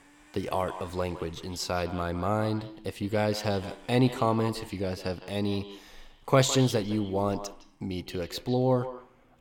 the art of language inside my mind if you guys have any comments if you guys have any questions that you want me to explore